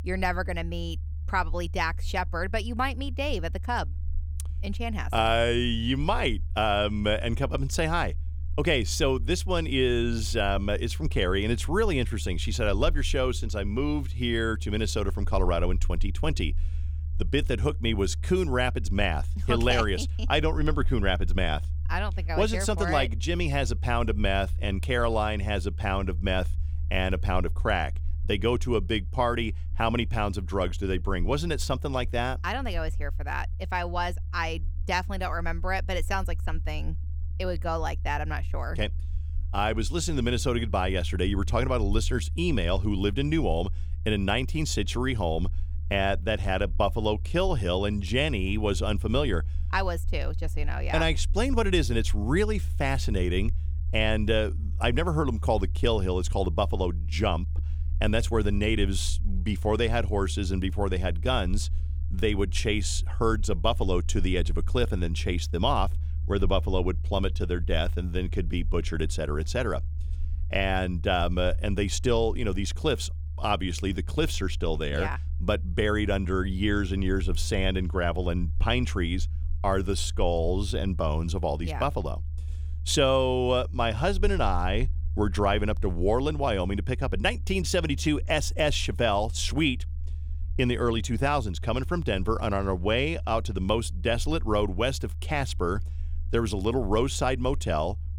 you're never gonna meet probably Dax Shepard, but you might meet Dave at the Cub in has. Uh, you might, um, and come up and say hi. Okay, so this one is um, is from Carrie, and it's really interesting. She said, "I love your show since I moved here to Minnesota from Colorado in 2020." The bit that hooked me was Coon Rapids Math. Hilarious. Okay. I don't remember Coon Rapids Math. I don't think I was, was it here for that. Wasn't something like Jimmy has a pound of meth and Caroline has a pound of meth and a pound of crack? They go to a big party. How many pounds of drugs do they bring? Wasn't it something like that? I don't think I was here for that. If I was, I definitely don't remember it, but it sounds like something it would go like that. I'm not sure. Okay. I was listening to the Minnesota Goodbye yesterday. You were talking about a listener's email who lived in New Ulm in a 19th century home. At, that had a buffalo kill hill, and Jenny was unfamiliar. I was too, just so you know, yeah. And I explained what it is, and it's really fascinating. And uh, I've never heard them call the kill hill, it's called a buffalo jump. And that's where the natives, before they had horses and before they had guns, they would chase herds of buffalo to the edge of a cliff and then chase them off, where the buffalo would plummet to their death and then could be butchered, et cetera, et cetera. And, um, uh, and they still, you know, these cliffs. Obviously, the cliffs are still there, yeah. but buried under years and years of sand and gravel and pine trees are the skulls and bones of all these yeah. buffalo. So, uh, my husband and I were driving up to Warland, Wyoming, to pick up a 1972 SS Chevelle suite in the early 2000s, coming from Denver. And on our way out to the most desolate road west of Casper, there was a little roadside motel,